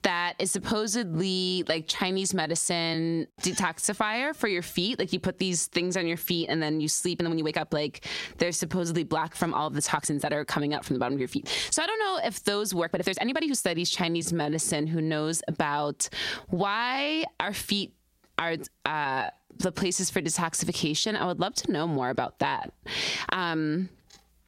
that is supposedly like Chinese medicine detoxifier for your feet. Like you put these things on your feet and then you sleep. And then when you wake up, like they're supposedly black from all the toxins that are coming up from the bottom of your feet. So I don't know if those work, but if there's anybody who studies Chinese medicine who knows about why our feet are uh, the places for detoxification i would love to know more about that um